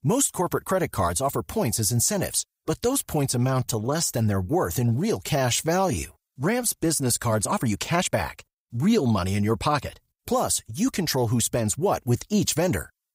most corporate credit cards offer points as incentives but those points amount to less than their worth in real cash value ramp's business cards offer you cash back real money in your pocket plus you control who spends what with each vendor